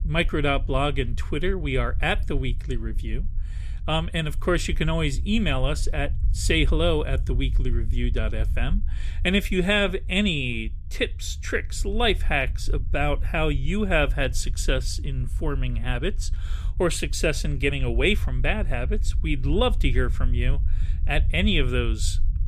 micro.blog and twitter we are at the weekly review um, and of course you can always email us at say hello at the and if you have any tips tricks life hacks about how you have had success in forming habits or success in getting away from bad habits we'd love to hear from you at any of those